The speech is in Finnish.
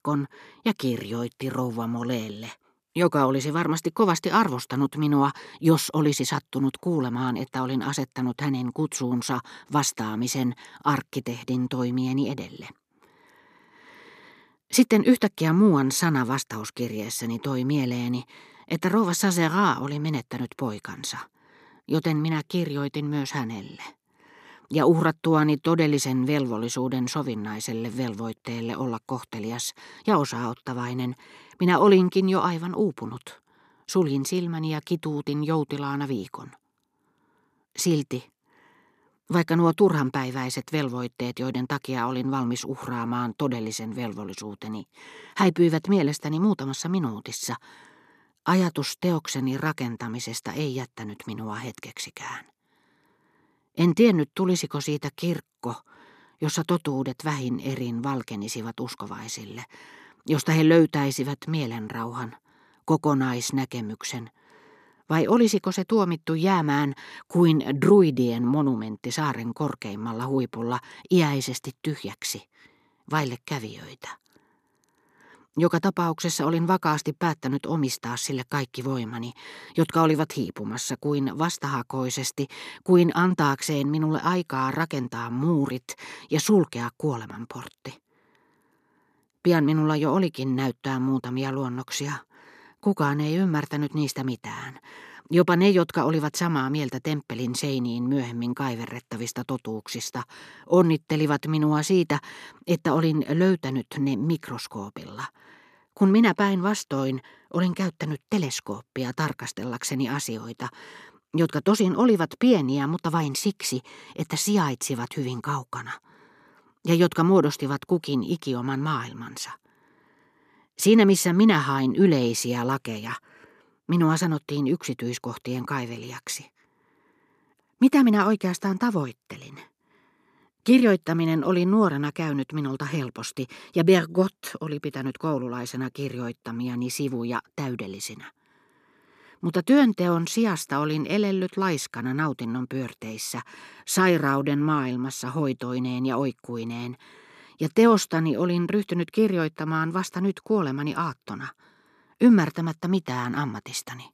ja kirjoitti rouva moleelle joka olisi varmasti kovasti arvostanut minua, jos olisi sattunut kuulemaan, että olin asettanut hänen kutsuunsa vastaamisen arkkitehdin toimieni edelle. Sitten yhtäkkiä muuan sana vastauskirjeessäni toi mieleeni, että Rova Sazeraa oli menettänyt poikansa, joten minä kirjoitin myös hänelle. Ja uhrattuani todellisen velvollisuuden sovinnaiselle velvoitteelle olla kohtelias ja osaottavainen, minä olinkin jo aivan uupunut. Suljin silmäni ja kituutin joutilaana viikon. Silti, vaikka nuo turhan päiväiset velvoitteet, joiden takia olin valmis uhraamaan todellisen velvollisuuteni, häipyivät mielestäni muutamassa minuutissa, Ajatus teokseni rakentamisesta ei jättänyt minua hetkeksikään. En tiennyt, tulisiko siitä kirkko, jossa totuudet vähin erin valkenisivat uskovaisille, josta he löytäisivät mielenrauhan, kokonaisnäkemyksen, vai olisiko se tuomittu jäämään kuin druidien monumentti saaren korkeimmalla huipulla iäisesti tyhjäksi, vaille kävijöitä. Joka tapauksessa olin vakaasti päättänyt omistaa sille kaikki voimani, jotka olivat hiipumassa, kuin vastahakoisesti, kuin antaakseen minulle aikaa rakentaa muurit ja sulkea kuoleman portti. Pian minulla jo olikin näyttää muutamia luonnoksia. Kukaan ei ymmärtänyt niistä mitään jopa ne, jotka olivat samaa mieltä temppelin seiniin myöhemmin kaiverrettavista totuuksista, onnittelivat minua siitä, että olin löytänyt ne mikroskoopilla. Kun minä päin vastoin olin käyttänyt teleskooppia tarkastellakseni asioita, jotka tosin olivat pieniä, mutta vain siksi, että sijaitsivat hyvin kaukana, ja jotka muodostivat kukin ikioman maailmansa. Siinä, missä minä hain yleisiä lakeja, Minua sanottiin yksityiskohtien kaivelijaksi. Mitä minä oikeastaan tavoittelin? Kirjoittaminen oli nuorena käynyt minulta helposti, ja Bergot oli pitänyt koululaisena kirjoittamiani sivuja täydellisinä. Mutta työnteon sijasta olin elellyt laiskana nautinnon pyörteissä, sairauden maailmassa hoitoineen ja oikkuineen, ja teostani olin ryhtynyt kirjoittamaan vasta nyt kuolemani aattona ymmärtämättä mitään ammatistani.